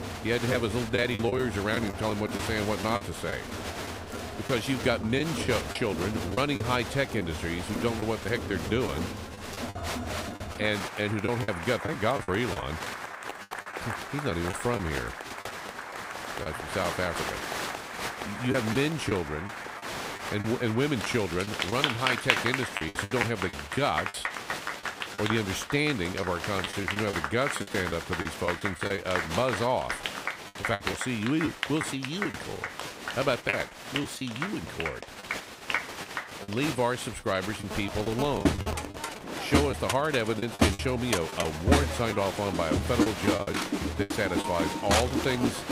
He had to have his little daddy lawyers around him tell him what to say and what not to say. Because you've got men ch- children running high tech industries who don't know what the heck they're doing, and, and who don't have gut. Thank God for Elon. He's not even from here. Guy's from South Africa. You have men children, and w- and women children running high tech industries who don't have the guts, or the understanding of our constitution, who have the guts to stand up to these folks and say, uh, "Buzz off!" In fact, we'll see you. We'll see you in court. How about that? We'll see you in court. And leave our subscribers and people alone. Show us the hard evidence and show me a, a warrant signed off on by a federal judge that satisfies all the things